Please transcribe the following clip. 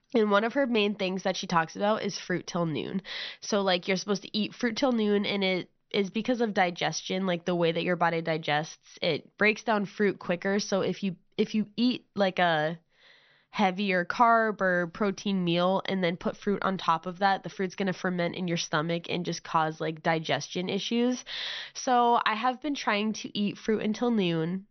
And one of her main things that she talks about is fruit till noon. So, like you're supposed to eat fruit till noon and it is because of digestion, like the way that your body digests, it breaks down fruit quicker. So, if you if you eat like a heavier carb or protein meal and then put fruit on top of that the fruit's gonna ferment in your stomach and just cause like digestion issues so I have been trying to eat fruit until noon